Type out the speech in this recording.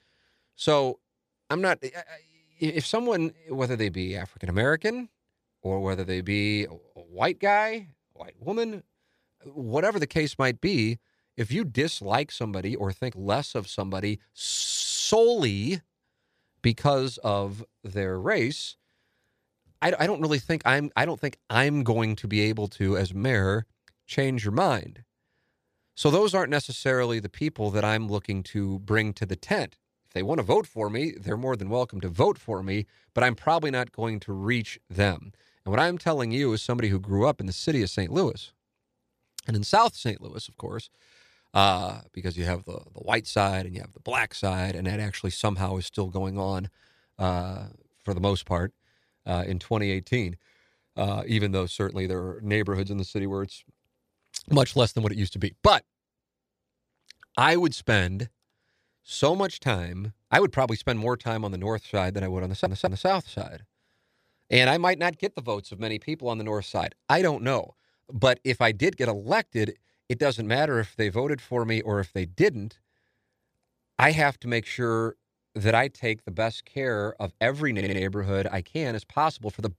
So, I'm not. If someone, whether they be African American, or whether they be a white guy, a white woman, whatever the case might be, if you dislike somebody or think less of somebody solely because of their race, I, I don't really think I'm. I don't think I'm going to be able to, as mayor, change your mind. So those aren't necessarily the people that I'm looking to bring to the tent if they want to vote for me they're more than welcome to vote for me but i'm probably not going to reach them and what i'm telling you is somebody who grew up in the city of st louis and in south st louis of course uh, because you have the, the white side and you have the black side and that actually somehow is still going on uh, for the most part uh, in 2018 uh, even though certainly there are neighborhoods in the city where it's much less than what it used to be but i would spend so much time, I would probably spend more time on the north side than I would on the south side. And I might not get the votes of many people on the north side. I don't know. But if I did get elected, it doesn't matter if they voted for me or if they didn't. I have to make sure that I take the best care of every neighborhood I can as possible for the